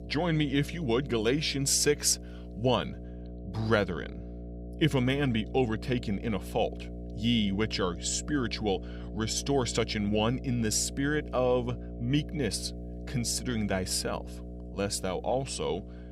Join me if you would. Galatians 6 1. Brethren, if a man be overtaken in a fault, ye which are spiritual, restore such an one in the spirit of meekness, considering thyself, lest thou also